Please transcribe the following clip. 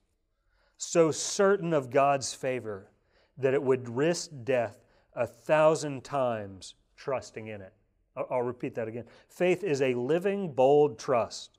so certain of God's favor that it would risk death a thousand times trusting in it. I'll, I'll repeat that again. Faith is a living, bold trust